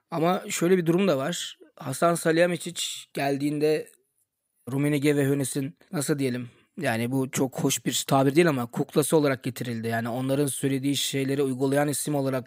Ama şöyle bir durum da var... Hasan Selamiç geldiğinde Ruminge ve Hönes'in nasıl diyelim? Yani bu çok hoş bir tabir değil ama kuklası olarak getirildi. Yani onların söylediği şeyleri uygulayan isim olarak